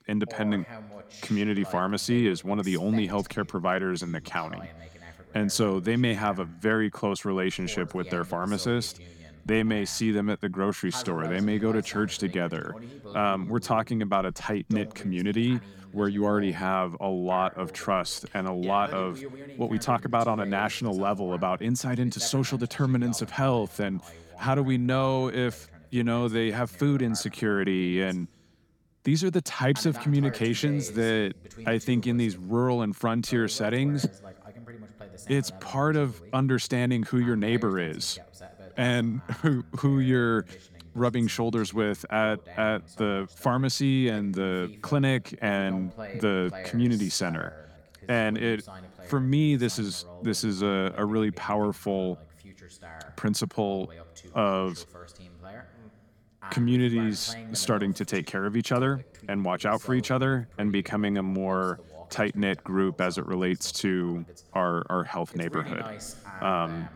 independent community pharmacy is one of the only healthcare providers in the county and so they may have a very close relationship with their pharmacist they may see them at the grocery store they may go to church together um, we're talking about a tight knit community where you already have a lot of trust and a lot of what we talk about on a national level about insight into social determinants of health and how do we know if you know they have food insecurity and these are the types of communications that i think in these rural and frontier settings it's part of understanding who your neighbor is and who, who you're rubbing shoulders with at, at the pharmacy and the clinic and the community center. And it, for me, this is, this is a, a really powerful principle of communities starting to take care of each other and watch out for each other and becoming a more tight-knit group as it relates to our, our health neighborhood. Um,